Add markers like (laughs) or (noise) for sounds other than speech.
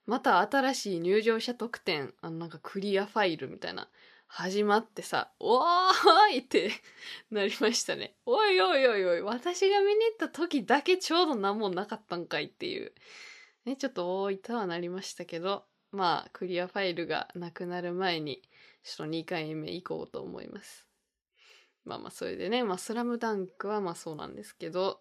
また新しい入場者特典あのなんかクリアファイルみたいな始まってさ、おーい (laughs) ってなりましたね。おいおいおいおい、私が見に行った時だけちょうど何もなかったんかいっていう。ね、ちょっと多いたはなりましたけど、まあ、クリアファイルがなくなる前に、ちょっと2回目行こうと思います。まあまあ、それでね、まあ、スラムダンクはまあそうなんですけど